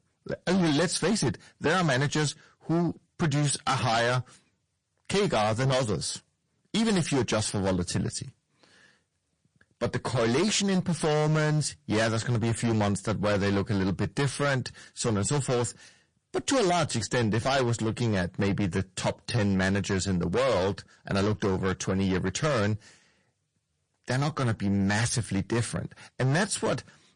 Let's face it, there are managers who produce a higher KGAR than others, even if you adjust for volatility but the correlation in performance, yeah, there's going to be a few months that where they look a little bit different, so on and so forth. but to a large extent, if i was looking at maybe the top 10 managers in the world and i looked over a 20-year return, they're not going to be massively different. and that's what